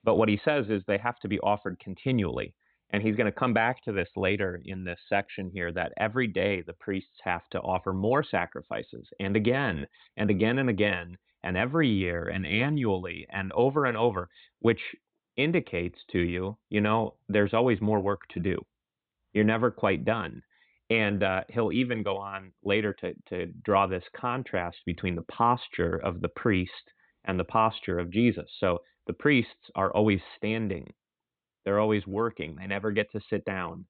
But what he says is they have to be offered continually. And he's going to come back to this later in this section here that every day the priests have to offer more sacrifices and again and again and again and every year and annually and over and over, which indicates to you, you know, there's always more work to do. You're never quite done. And uh, he'll even go on later to, to draw this contrast between the posture of the priest and the posture of jesus so the priests are always standing they're always working they never get to sit down